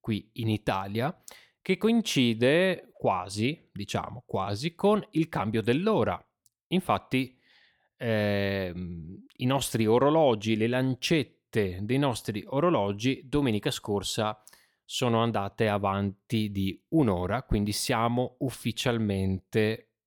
qui in Italia che coincide quasi, diciamo quasi, con il cambio dell'ora. Infatti eh, i nostri orologi, le lancette dei nostri orologi, domenica scorsa sono andate avanti di un'ora, quindi siamo ufficialmente